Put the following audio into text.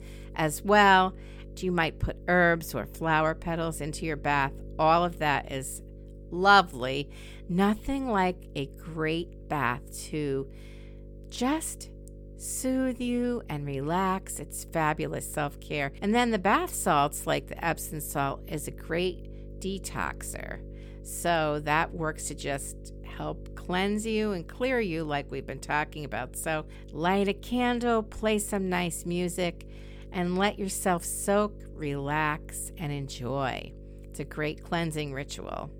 as well. You might put herbs or flower petals into your bath. All of that is lovely. Nothing like a great bath to just. Soothe you and relax. It's fabulous self care. And then the bath salts, like the Epsom salt, is a great detoxer. So that works to just help cleanse you and clear you, like we've been talking about. So light a candle, play some nice music, and let yourself soak, relax, and enjoy. It's a great cleansing ritual.